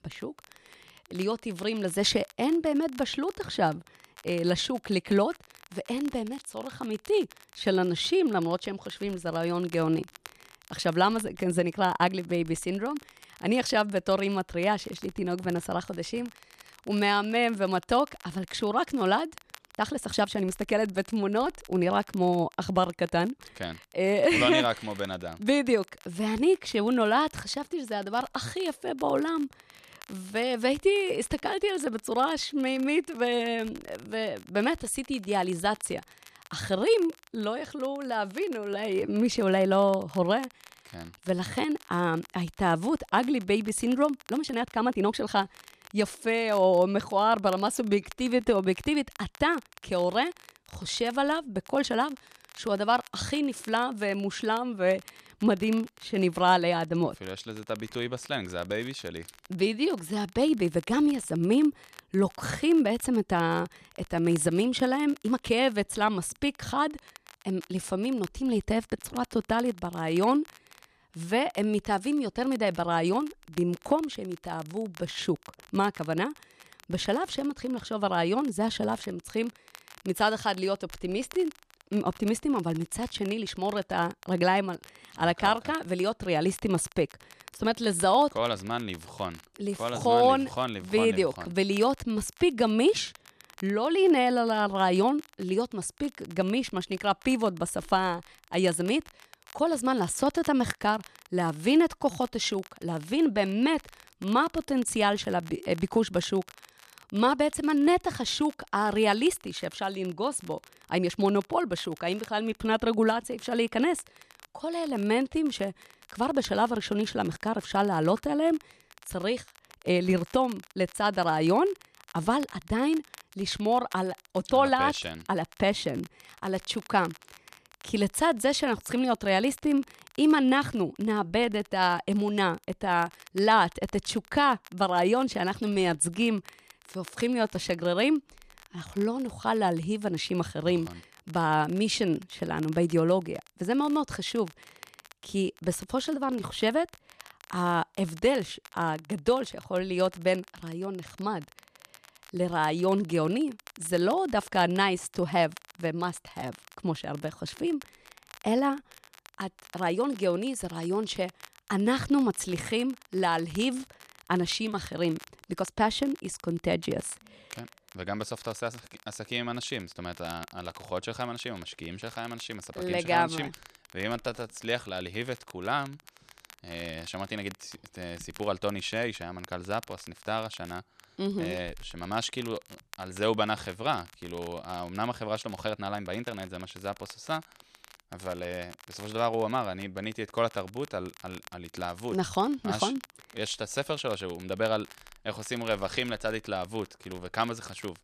בשוק, להיות עיוורים לזה שאין באמת בשלות עכשיו לשוק לקלוט. ואין באמת צורך אמיתי של אנשים, למרות שהם חושבים שזה רעיון גאוני. עכשיו, למה זה, כן, זה נקרא ugly Baby Syndrome? אני עכשיו בתור אימא טריה, שיש לי תינוק בן עשרה חודשים, הוא מהמם ומתוק, אבל כשהוא רק נולד, תכלס עכשיו כשאני מסתכלת בתמונות, הוא נראה כמו עכבר קטן. כן, הוא לא נראה כמו בן אדם. בדיוק. ואני, כשהוא נולד, חשבתי שזה הדבר הכי יפה בעולם. ו- והייתי, הסתכלתי על זה בצורה שמימית, ובאמת ו- ו- עשיתי אידיאליזציה. אחרים לא יכלו להבין, אולי, מי שאולי לא הורה. כן. ולכן כן. ההתאהבות, אגלי בייבי סינדרום, לא משנה עד כמה התינוק שלך יפה או מכוער ברמה סובייקטיבית או אובייקטיבית, אתה כהורה חושב עליו בכל שלב. שהוא הדבר הכי נפלא ומושלם ומדהים שנברא עלי האדמות. אפילו יש לזה את הביטוי בסלנג, זה הבייבי שלי. בדיוק, זה הבייבי, וגם יזמים לוקחים בעצם את, ה... את המיזמים שלהם, אם הכאב אצלם מספיק חד, הם לפעמים נוטים להתאהב בצורה טוטלית ברעיון, והם מתאהבים יותר מדי ברעיון, במקום שהם יתאהבו בשוק. מה הכוונה? בשלב שהם מתחילים לחשוב על רעיון, זה השלב שהם צריכים מצד אחד להיות אופטימיסטים, אופטימיסטים, אבל מצד שני, לשמור את הרגליים על, על הקרקע ולהיות ריאליסטי מספיק. זאת אומרת, לזהות... כל הזמן לבחון. לבחון, הזמן לבחון, לבחון, בדיוק. ולהיות מספיק גמיש, לא להנהל על הרעיון, להיות מספיק גמיש, מה שנקרא פיבוט בשפה היזמית, כל הזמן לעשות את המחקר, להבין את כוחות השוק, להבין באמת מה הפוטנציאל של הביקוש בשוק, מה בעצם הנתח השוק הריאליסטי שאפשר לנגוס בו. האם יש מונופול בשוק? האם בכלל מבחינת רגולציה אפשר להיכנס? כל האלמנטים שכבר בשלב הראשוני של המחקר אפשר לעלות עליהם, צריך אה, לרתום לצד הרעיון, אבל עדיין לשמור על אותו להט, על, על הפשן, על התשוקה. כי לצד זה שאנחנו צריכים להיות ריאליסטים, אם אנחנו נאבד את האמונה, את הלהט, את התשוקה ברעיון שאנחנו מייצגים והופכים להיות השגרירים, אנחנו לא נוכל להלהיב אנשים אחרים okay. במישן שלנו, באידיאולוגיה. וזה מאוד מאוד חשוב. כי בסופו של דבר אני חושבת, ההבדל הגדול שיכול להיות בין רעיון נחמד לרעיון גאוני, זה לא דווקא nice to have ו-must have, כמו שהרבה חושבים, אלא את... רעיון גאוני זה רעיון שאנחנו מצליחים להלהיב אנשים אחרים. Because passion is contagious. Okay. וגם בסוף אתה עושה עסקים עם אנשים, זאת אומרת, ה- ה- הלקוחות שלך הם אנשים, המשקיעים שלך הם אנשים, הספקים שלך הם אנשים, ואם אתה תצליח להלהיב את כולם, שמעתי נגיד סיפור על טוני שיי, שהיה מנכ"ל זאפוס, נפטר השנה, שממש כאילו, על זה הוא בנה חברה, כאילו, אמנם החברה שלו מוכרת נעליים באינטרנט, זה מה שזאפוס עושה, אבל uh, בסופו של דבר הוא אמר, אני בניתי את כל התרבות על, על, על התלהבות. נכון, מש, נכון. יש את הספר שלו שהוא מדבר על איך עושים רווחים לצד התלהבות, כאילו, וכמה זה חשוב.